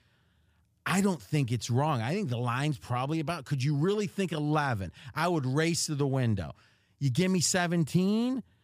I don't think it's wrong. I think the line's probably about, could you really think 11? I would race to the window. You give me 17,